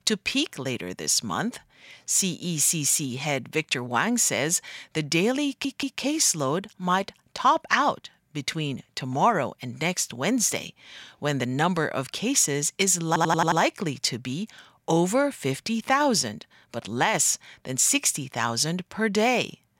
to peak later this month. CECC head Victor Wang says the daily caseload might top out between tomorrow and next Wednesday when the number of cases is likely to be over 50,000, but less than 60,000 per day.